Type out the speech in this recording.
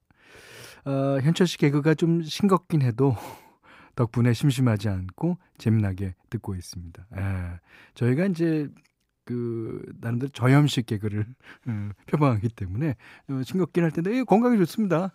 어, 현철 씨 개그가 좀 싱겁긴 해도 덕분에 심심하지 않고 재미나게 듣고 있습니다. 예. 저희가 이제 그 다른들 저염식 개그를 음. 표방하기 때문에 어, 싱겁긴 할 텐데 예, 건강에 좋습니다.